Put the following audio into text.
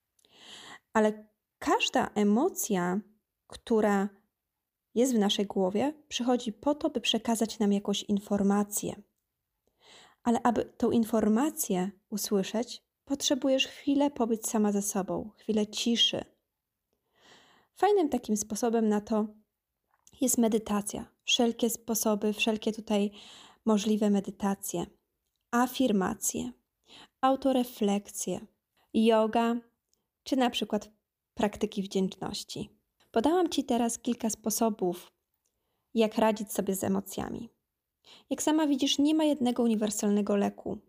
Ale każda emocja, która jest w naszej głowie, przychodzi po to, by przekazać nam jakąś informację. Ale aby tą informację usłyszeć, potrzebujesz chwilę pobyć sama ze sobą chwilę ciszy. Fajnym takim sposobem na to jest medytacja wszelkie sposoby, wszelkie tutaj możliwe medytacje afirmacje, autorefleksje, yoga, czy na przykład praktyki wdzięczności. Podałam ci teraz kilka sposobów jak radzić sobie z emocjami. Jak sama widzisz, nie ma jednego uniwersalnego leku.